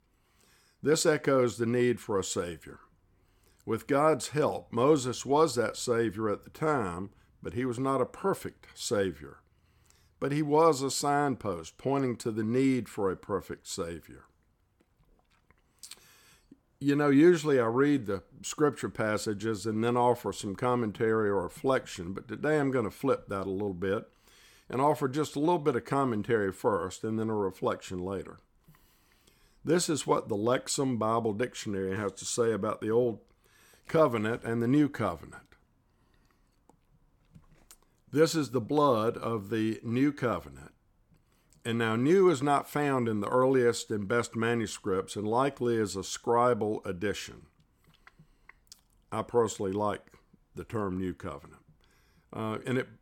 This echoes the need for a Savior. With God's help, Moses was that Savior at the time, but he was not a perfect Savior. But he was a signpost pointing to the need for a perfect Savior. You know, usually I read the scripture passages and then offer some commentary or reflection, but today I'm going to flip that a little bit and offer just a little bit of commentary first and then a reflection later. This is what the Lexham Bible Dictionary has to say about the Old Covenant and the New Covenant. This is the blood of the New Covenant and now new is not found in the earliest and best manuscripts and likely is a scribal addition. i personally like the term new covenant uh, and it